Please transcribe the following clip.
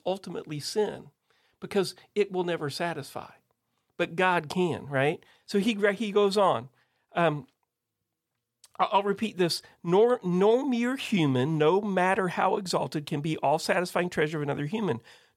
ultimately sin because it will never satisfy but god can right so he he goes on um I'll repeat this nor no mere human no matter how exalted can be all satisfying treasure of another human